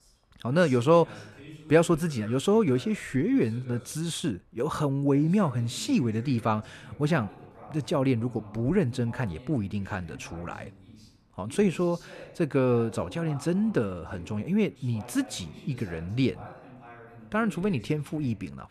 好，那有时候不要说自己啊，有时候有一些学员的姿势有很微妙、很细微的地方，我想。的教练如果不认真看，也不一定看得出来。好，所以说这个找教练真的很重要，因为你自己一个人练，当然除非你天赋异禀了，